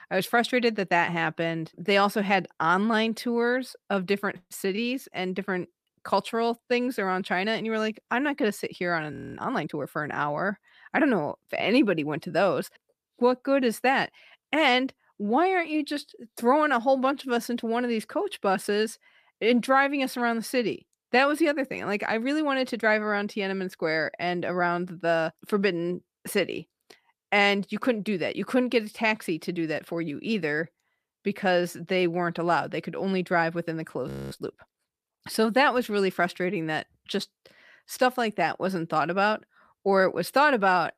I was frustrated that that happened. They also had online tours of different cities and different cultural things around China. And you were like, I'm not going to sit here on an online tour for an hour. I don't know if anybody went to those. What good is that? And why aren't you just throwing a whole bunch of us into one of these coach buses and driving us around the city? That was the other thing. Like, I really wanted to drive around Tiananmen Square and around the Forbidden City and you couldn't do that you couldn't get a taxi to do that for you either because they weren't allowed they could only drive within the closed loop so that was really frustrating that just stuff like that wasn't thought about or it was thought about